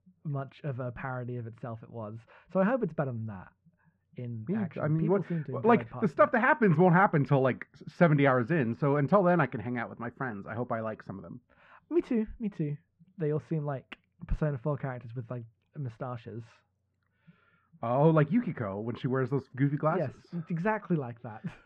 much of a parody of itself it was. So I hope it's better than that in me, action. I mean, People what, seem to what, like part. the stuff that happens won't happen until like 70 hours in. So until then, I can hang out with my friends. I hope I like some of them. Me too. Me too. They all seem like Persona Four characters with like moustaches. Oh, like Yukiko when she wears those goofy glasses. Yes, exactly like that.